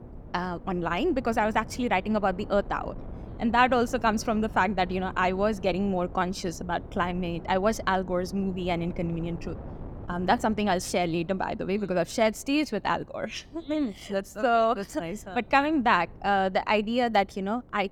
online because I was actually writing about the Earth Hour. Mm-hmm. And that also comes from the fact that, you know, I was getting more conscious about climate. I watched Al Gore's movie, An Inconvenient Truth. Um, that's something I'll share later, by the way, mm-hmm. because I've shared stage with Al Gore. that's, so, so good, that's nice. Huh? But coming back, uh, the idea that, you know, I,